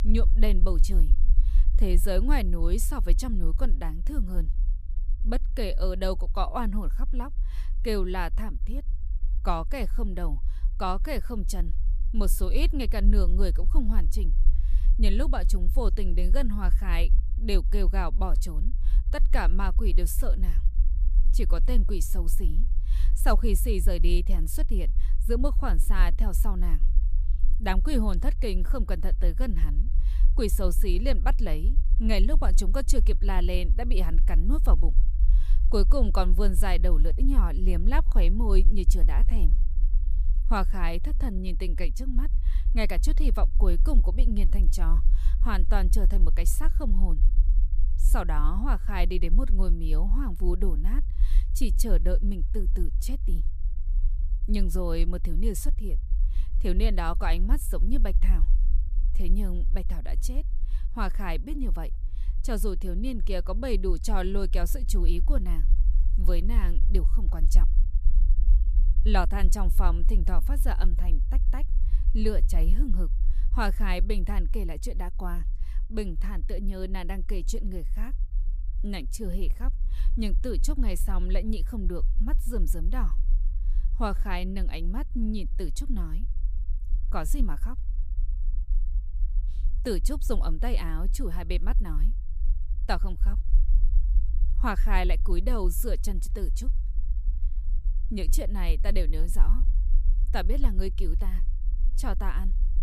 nhuộm đèn bầu trời. Thế giới ngoài núi so với trong núi còn đáng thương hơn. Bất kể ở đâu cũng có oan hồn khắp lóc, kêu là thảm thiết. Có kẻ không đầu, có kẻ không chân. Một số ít ngay cả nửa người cũng không hoàn chỉnh. Nhân lúc bọn chúng vô tình đến gần hòa khái, đều kêu gào bỏ trốn. Tất cả ma quỷ đều sợ nàng. Chỉ có tên quỷ xấu xí, sau khi xì rời đi thì hắn xuất hiện giữ một khoảng xa theo sau nàng. Đám quỷ hồn thất kinh không cẩn thận tới gần hắn. Quỷ xấu xí liền bắt lấy. Ngay lúc bọn chúng có chưa kịp la lên đã bị hắn cắn nuốt vào bụng. Cuối cùng còn vươn dài đầu lưỡi nhỏ liếm láp khóe môi như chưa đã thèm. Hòa khái thất thần nhìn tình cảnh trước mắt. Ngay cả chút hy vọng cuối cùng cũng bị nghiền thành trò. Hoàn toàn trở thành một cái xác không hồn. Sau đó Hòa Khai đi đến một ngôi miếu hoàng vũ đổ nát, chỉ chờ đợi mình từ từ chết đi. Nhưng rồi một thiếu niên xuất hiện. Thiếu niên đó có ánh mắt giống như Bạch Thảo. Thế nhưng Bạch Thảo đã chết. Hòa Khai biết như vậy. Cho dù thiếu niên kia có bầy đủ trò lôi kéo sự chú ý của nàng, với nàng đều không quan trọng. Lò than trong phòng thỉnh thoảng phát ra âm thanh tách tách, lửa cháy hừng hực. Hòa Khải bình thản kể lại chuyện đã qua. Bình thản tự nhớ nàng đang kể chuyện người khác. Nàng chưa hề khóc, nhưng từ chúc ngày xong lại nhị không được, mắt rườm rớm đỏ. Hòa Khải nâng ánh mắt nhìn Tử chúc nói. Có gì mà khóc? Tử Trúc dùng ấm tay áo chủ hai bên mắt nói Tỏ không khóc Hòa khai lại cúi đầu dựa chân cho Tử Trúc Những chuyện này ta đều nhớ rõ Ta biết là người cứu ta Cho ta ăn